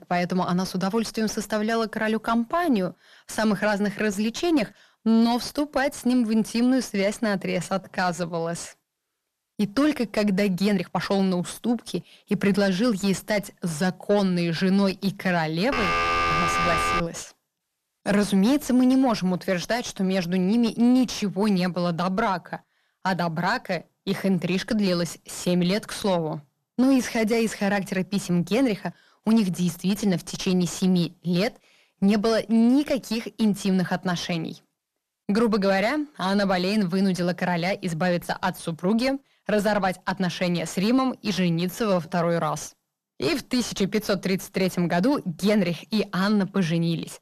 поэтому она с удовольствием составляла королю компанию в самых разных развлечениях, но вступать с ним в интимную связь на отрез отказывалась. И только когда Генрих пошел на уступки и предложил ей стать законной женой и королевой, она согласилась. Разумеется, мы не можем утверждать, что между ними ничего не было до брака. А до брака их интрижка длилась семь лет, к слову. Но исходя из характера писем Генриха, у них действительно в течение семи лет не было никаких интимных отношений. Грубо говоря, Анна Болейн вынудила короля избавиться от супруги, разорвать отношения с Римом и жениться во второй раз. И в 1533 году Генрих и Анна